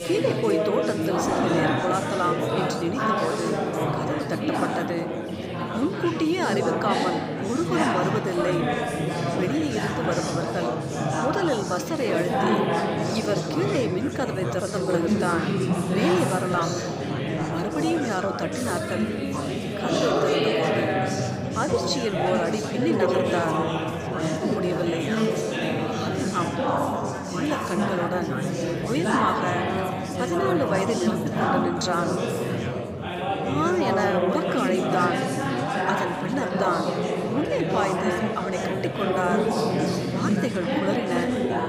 கீழே போய் தோட்டத்தில் சிறிது நேரம் உலாத்தலாம் என்று நினைத்தபோது கதவு தட்டப்பட்டது முன்கூட்டியே அறிவிக்காமல் ஒருவரும் வருவதில்லை வெளியே இருந்து வருபவர்கள் முதலில் பஸ்ஸரை அழுத்தி இவர் கீழே மின்கதவை திறந்த பிறகுதான் மேலே வரலாம் மறுபடியும் யாரோ தட்டினார்கள் கதவை திறந்தபோது அதிர்ச்சியில் ஓர் அடி பின்னை நகர்ந்தார் நம்ப முடியவில்லை ஆப்ரகாம் நீலக்கண்களுடன் உயரமாக பதினாலு வயது நிரப்பிக்கொண்டு நின்றான் மா என உறக்க அழைத்தான் அதன் பின்னர் முன்னே பாய்ந்து அவனை கட்டிக்கொண்டார் வார்த்தைகள் குளறின